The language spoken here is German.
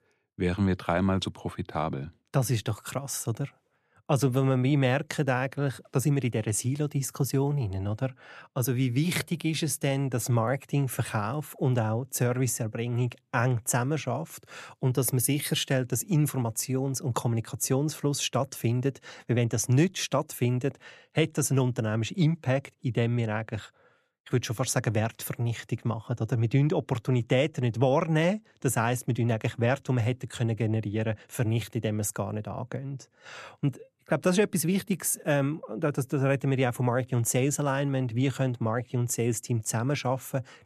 wären wir dreimal so profitabel. Das ist doch krass, oder? Also, wenn man mir merkt, eigentlich, da sind wir in dieser Silo-Diskussion oder? Also, wie wichtig ist es denn, dass Marketing, Verkauf und auch die Serviceerbringung eng zusammen schafft? Und dass man sicherstellt, dass Informations- und Kommunikationsfluss stattfindet. Weil wenn das nicht stattfindet, hätte das einen unternehmischen Impact, indem dem wir eigentlich, ich würde schon fast sagen, Wertvernichtung machen, oder? Wir Opportunitäten nicht wahrnehmen. Das heißt, mit den eigentlich die wir generieren können, vernichten, indem wir es gar nicht angehen. Und ich glaube, das ist etwas Wichtiges. Ähm, da reden wir ja auch von Marketing und Sales Alignment. Wie können Marketing und Sales Team zusammen